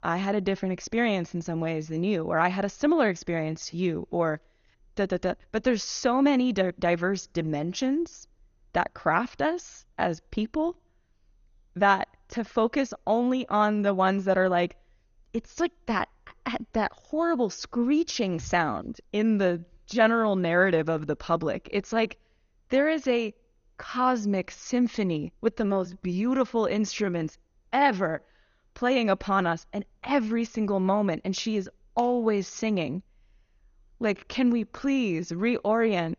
I had a different experience in some ways than you, or I had a similar experience to you, or da-da-da. But there's so many di- diverse dimensions that craft us as people that to focus only on the ones that are like it's like that that horrible screeching sound in the general narrative of the public it's like there is a cosmic symphony with the most beautiful instruments ever playing upon us in every single moment and she is always singing like can we please reorient